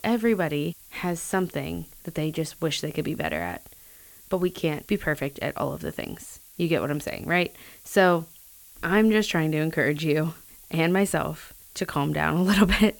everybody has something that they just wish they could be better at, but we can't be perfect at all of the things. You get what I'm saying, right? So, i'm just trying to encourage you and myself to calm down a little bit